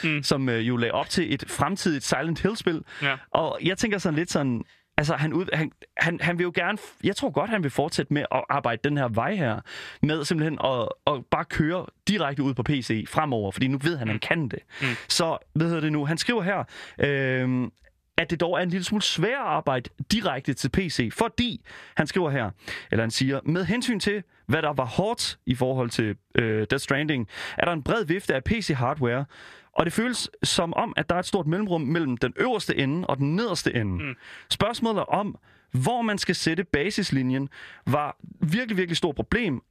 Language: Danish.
som øh, jo lagde op til et fremtidigt Silent Hill-spil. Ja. Yeah. Og jeg tænker sådan lidt sådan, altså, han ud... Han, han, han vil jo gerne. Jeg tror godt han vil fortsætte med at arbejde den her vej her med simpelthen og bare køre direkte ud på PC fremover, fordi nu ved han at han kan det. Mm. Så hvad hedder det nu? Han skriver her, øh, at det dog er en lidt sværere svær arbejde direkte til PC, fordi han skriver her eller han siger med hensyn til, hvad der var hårdt i forhold til øh, der Stranding, er der en bred vifte af PC hardware, og det føles som om at der er et stort mellemrum mellem den øverste ende og den nederste ende. Mm. Spørgsmålet er om hvor man skal sætte basislinjen, var virkelig, virkelig stort problem,